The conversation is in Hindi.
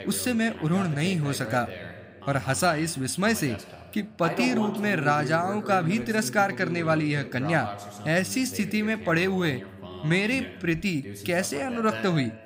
उससे मैं नहीं हो सका और हंसा इस विस्मय से कि पति रूप में राजाओं का भी तिरस्कार करने वाली यह कन्या ऐसी स्थिति में पड़े हुए मेरी प्रीति कैसे अनुरक्त हुई